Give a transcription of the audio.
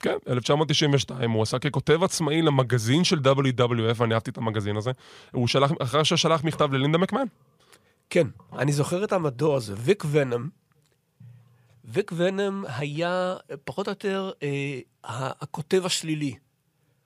כן, 1992 הוא עשה ככותב עצמאי למגזין של WWF, אני אהבתי את המגזין הזה, הוא שלח, אחרי ששלח שלח מכתב ללינדה מקמן. כן, אני זוכר את המדור הזה, ויק ונם. ויק ונם היה פחות או יותר הכותב השלילי.